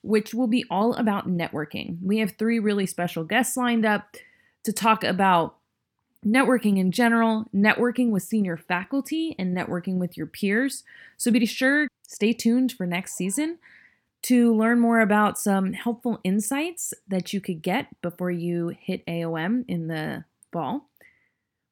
which will be all about networking we have three really special guests lined up to talk about networking in general networking with senior faculty and networking with your peers so be sure Stay tuned for next season to learn more about some helpful insights that you could get before you hit AOM in the fall.